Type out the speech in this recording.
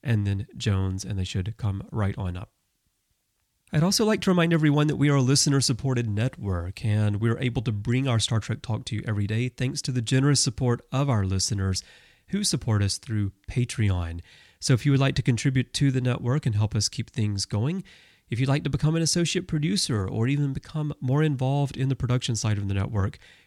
and then Jones, and they should come right on up. I'd also like to remind everyone that we are a listener supported network, and we're able to bring our Star Trek talk to you every day thanks to the generous support of our listeners who support us through Patreon. So, if you would like to contribute to the network and help us keep things going, if you'd like to become an associate producer or even become more involved in the production side of the network,